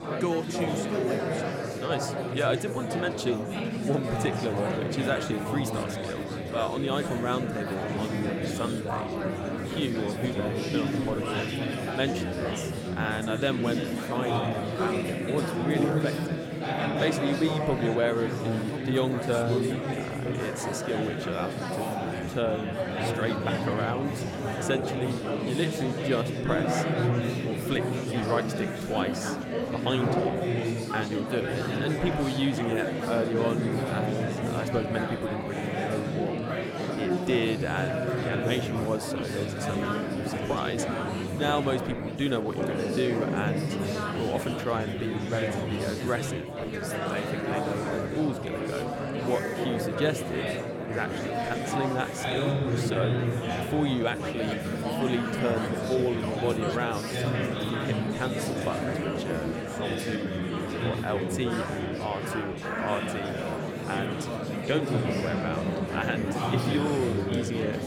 go-to skill moves. Nice, yeah. I did want to mention one particular one, which is actually a three-star skill, but on the icon round table on Sunday hugh or huber who's been on the pod of course mentioned this and i then went and tried it and found it was really effective basically you'll be probably aware of the deong turn uh, mm-hmm. it's a skill which allows you to turn straight back around essentially you literally just press or flick the right stick twice behind you and you'll do it and people were using it early on as i suppose many people didn't really know what it did, and the animation was so there was a certain element of surprise. Now, most people do know what you're going to do and will often try and be relatively aggressive because they think they know where the ball's going to go. And what Hugh suggested is actually canceling that skill. So, before you actually fully turn the ball and your body around, you hit the cancel buttons, which are L2 or LT and R2 or RT. And you don't turn all the way around. And if you're using it